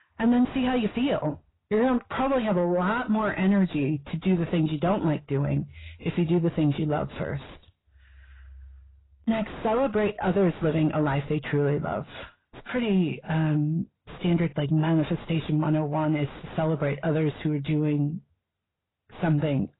and then see how you feel. You're going to probably have a lot more energy to do the things you don't like doing if you do the things you love first. Next, celebrate others living a life they truly love. It's pretty um, standard, like Manifestation 101 is to celebrate others who are doing something